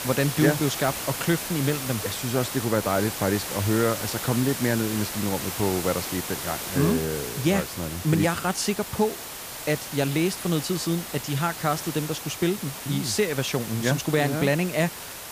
hvordan Doom ja. blev skabt, og kløften imellem dem. Jeg synes også, det kunne være dejligt faktisk at høre, altså komme lidt mere ned i maskinrummet på, hvad der skete dengang. Ja, mm. øh, yeah. fordi... men jeg er ret sikker på, at jeg læste for noget tid siden, at de har castet dem, der skulle spille dem, mm. i serieversionen, ja. som skulle være en ja, ja. blanding af,